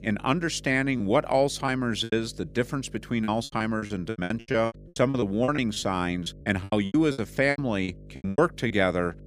in understanding what Alzheimer's is, the difference between Alzheimer's and dementia, some of the warning signs, and how you as a family can work together